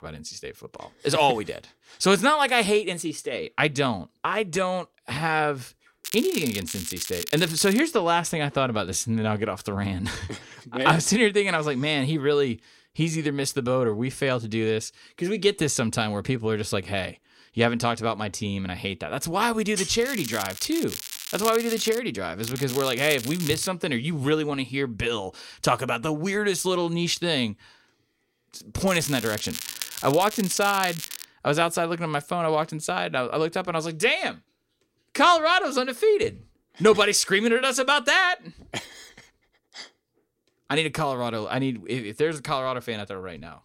about NC State football. Is all we did. So it's not like I hate NC State. I don't. I don't have. Anything against NC State. And the, so here's the last thing I thought about this, and then I'll get off the ran. I, I was sitting here thinking, I was like, man, he really, he's either missed the boat or we failed to do this. Cause we get this sometime where people are just like, hey, you haven't talked about my team and I hate that. That's why we do the charity drive too. That's why we do the charity drive is because we're like, hey, if we've missed something or you really want to hear Bill talk about the weirdest little niche thing, point us in that direction. I walked inside. I was outside looking at my phone. I walked inside and I, I looked up and I was like, damn. Colorado's undefeated. Nobody's screaming at us about that. I need a Colorado. I need if, if there's a Colorado fan out there right now